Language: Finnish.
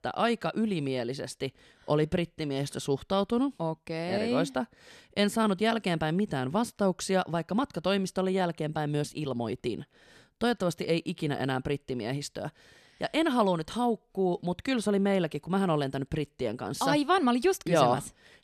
aika ylimielisesti oli brittimiehistö suhtautunut. Okei. Okay. Erikoista. En saanut jälkeenpäin mitään vastauksia, vaikka matkatoimistolle jälkeenpäin myös ilmoitin. Toivottavasti ei ikinä enää brittimiehistöä. Ja en halua nyt haukkuu, mutta kyllä se oli meilläkin, kun mähän olen lentänyt brittien kanssa. Aivan, mä olin just Joo.